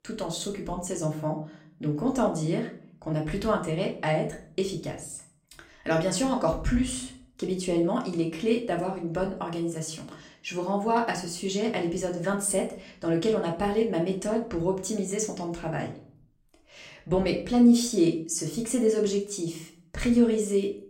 tout en s'occupant de ses enfants. Donc autant dire qu'on a plutôt intérêt à être efficace. Alors bien sûr, encore plus qu'habituellement, il est clé d'avoir une bonne organisation. Je vous renvoie à ce sujet à l'épisode 27, dans lequel on a parlé de ma méthode pour optimiser son temps de travail. Bon, mais planifier, se fixer des objectifs, prioriser,